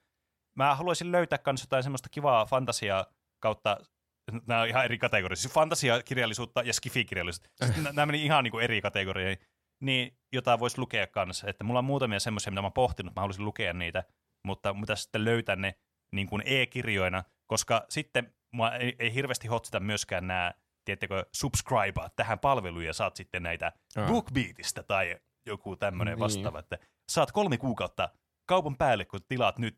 mä haluaisin löytää kans jotain semmoista kivaa fantasiaa kautta, nämä ihan eri kategoria, siis fantasiakirjallisuutta ja Skifi-kirjallisuutta. nämä meni ihan niinku eri kategoriaan, niin jota voisi lukea kans, että mulla on muutamia semmoisia, mitä mä oon pohtinut, mä haluaisin lukea niitä, mutta mitä sitten löytää ne niin kuin e-kirjoina, koska sitten mä ei, ei hotsita myöskään nämä, tiettekö, subscribea tähän palveluun ja saat sitten näitä hmm. Bookbeatista tai joku tämmöinen vastaava, että saat kolme kuukautta kaupan päälle, kun tilaat nyt